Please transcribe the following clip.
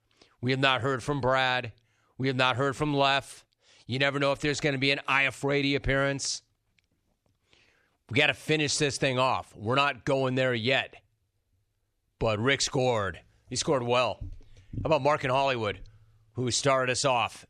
we have not heard from brad we have not heard from leff you never know if there's going to be an I Afraidy appearance we got to finish this thing off we're not going there yet but rick scored he scored well how about mark in hollywood who started us off